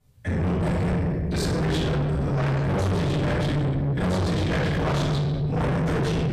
and look back at the separation of, of the light, it also takes you back to it also takes you back to Colossians one and thirteen.